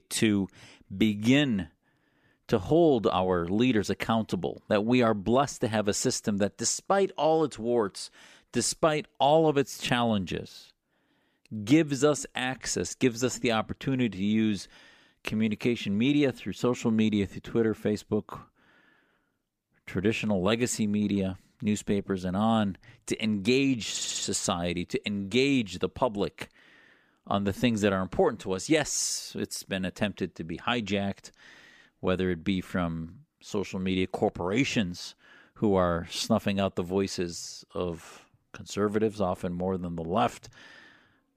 to begin to hold our leaders accountable, that we are blessed to have a system that, despite all its warts, despite all of its challenges, Gives us access, gives us the opportunity to use communication media through social media, through Twitter, Facebook, traditional legacy media, newspapers, and on to engage society, to engage the public on the things that are important to us. Yes, it's been attempted to be hijacked, whether it be from social media corporations who are snuffing out the voices of conservatives, often more than the left.